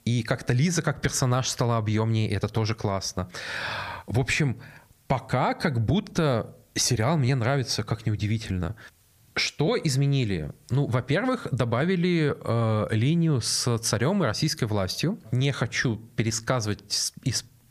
и как-то Лиза как персонаж стала объемнее, и это тоже классно. В общем, пока как будто сериал мне нравится, как неудивительно. Что изменили? Ну, во-первых, добавили э, линию с царем и российской властью. Не хочу пересказывать и